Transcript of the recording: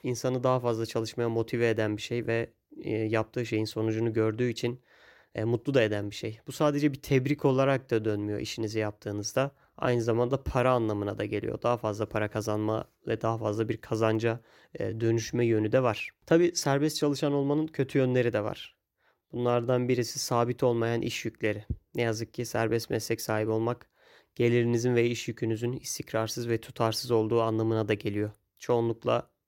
İnsanı daha fazla çalışmaya motive eden bir şey ve yaptığı şeyin sonucunu gördüğü için mutlu da eden bir şey. Bu sadece bir tebrik olarak da dönmüyor işinizi yaptığınızda. Aynı zamanda para anlamına da geliyor. Daha fazla para kazanma ve daha fazla bir kazanca dönüşme yönü de var. Tabi serbest çalışan olmanın kötü yönleri de var. Bunlardan birisi sabit olmayan iş yükleri. Ne yazık ki serbest meslek sahibi olmak gelirinizin ve iş yükünüzün istikrarsız ve tutarsız olduğu anlamına da geliyor. Çoğunlukla